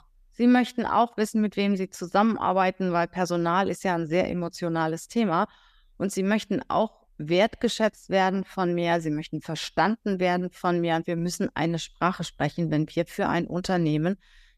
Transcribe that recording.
Sie möchten auch wissen, mit wem Sie zusammenarbeiten, weil Personal ist ja ein sehr emotionales Thema und Sie möchten auch wertgeschätzt werden von mir. Sie möchten verstanden werden von mir und wir müssen eine Sprache sprechen, wenn wir für ein Unternehmen